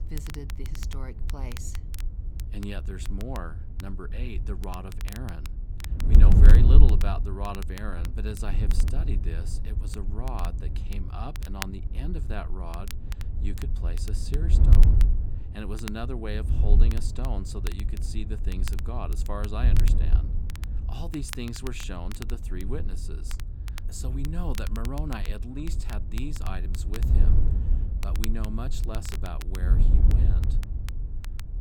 visited the historic place. And yet there's more, number 8, the rod of Aaron. We know very little about the rod of Aaron, but as I have studied this, it was a rod that came up and on the end of that rod you could place a seer stone and it was another way of holding a stone so that you could see the things of God as far as I understand. All these things were shown to the three witnesses. So we know that Moroni at least had these items with him, but we know much less about where he went.